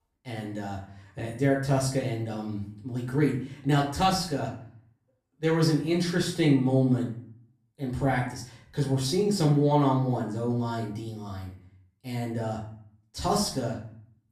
and uh, Derek Tuska and um Malik Reed. Now Tuska, there was an interesting moment in practice because we're seeing some one on ones. O line, D line. And uh, Tuska